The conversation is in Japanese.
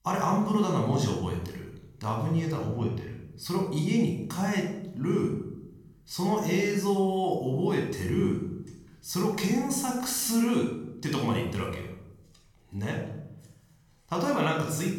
あれアンブロだな文字覚えてるでアブニエだな覚えてる。それを家に変えてるその映像を覚えてるそれを検索するってとこまで言ってるわけよ。ね例えばなんか